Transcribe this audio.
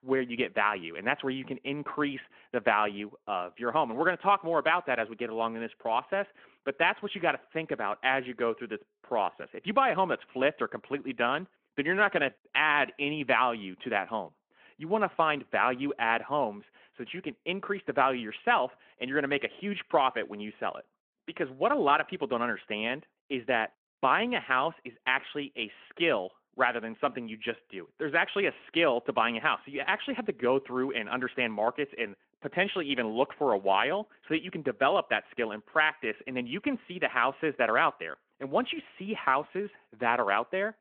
where you get value and that's where you can increase the value of your home and we're going to talk more about that as we get along in this process but that's what you got to think about as you go through this process if you buy a home that's flipped or completely done then you're not going to add any value to that home you want to find value add homes so that you can increase the value yourself and you're going to make a huge profit when you sell it. Because what a lot of people don't understand is that buying a house is actually a skill rather than something you just do. There's actually a skill to buying a house. So you actually have to go through and understand markets and potentially even look for a while so that you can develop that skill and practice. And then you can see the houses that are out there. And once you see houses that are out there,